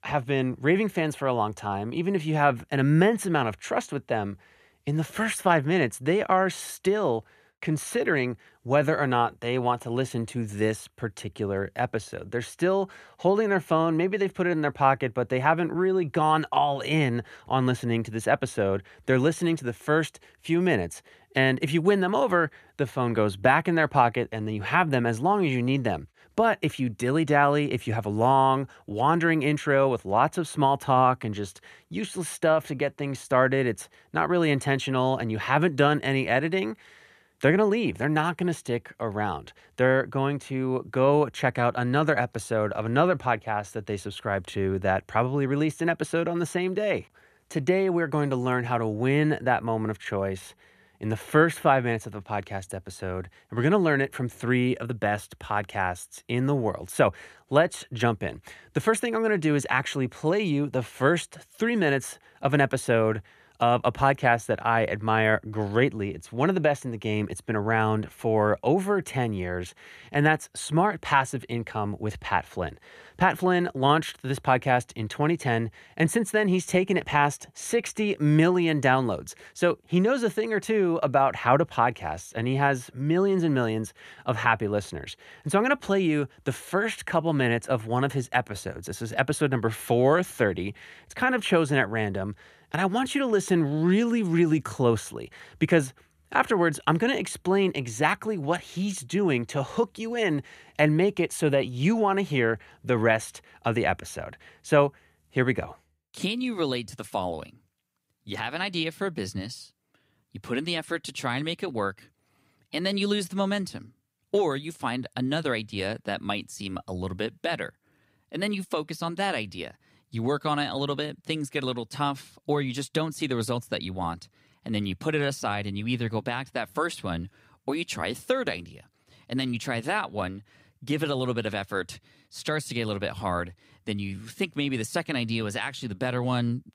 have been raving fans for a long time, even if you have an immense amount of trust with them, in the first five minutes, they are still considering whether or not they want to listen to this particular episode. They're still holding their phone. Maybe they've put it in their pocket, but they haven't really gone all in on listening to this episode. They're listening to the first few minutes. And if you win them over, the phone goes back in their pocket and then you have them as long as you need them. But if you dilly-dally, if you have a long, wandering intro with lots of small talk and just useless stuff to get things started, it's not really intentional and you haven't done any editing, they're going to leave. They're not going to stick around. They're going to go check out another episode of another podcast that they subscribe to that probably released an episode on the same day. Today we're going to learn how to win that moment of choice. In the first five minutes of a podcast episode. And we're gonna learn it from three of the best podcasts in the world. So let's jump in. The first thing I'm gonna do is actually play you the first three minutes of an episode. Of a podcast that I admire greatly. It's one of the best in the game. It's been around for over 10 years, and that's Smart Passive Income with Pat Flynn. Pat Flynn launched this podcast in 2010, and since then he's taken it past 60 million downloads. So he knows a thing or two about how to podcast, and he has millions and millions of happy listeners. And so I'm gonna play you the first couple minutes of one of his episodes. This is episode number 430. It's kind of chosen at random. And I want you to listen really, really closely because afterwards I'm going to explain exactly what he's doing to hook you in and make it so that you want to hear the rest of the episode. So here we go. Can you relate to the following? You have an idea for a business, you put in the effort to try and make it work, and then you lose the momentum, or you find another idea that might seem a little bit better, and then you focus on that idea. You work on it a little bit, things get a little tough, or you just don't see the results that you want. And then you put it aside and you either go back to that first one or you try a third idea. And then you try that one, give it a little bit of effort, starts to get a little bit hard. Then you think maybe the second idea was actually the better one,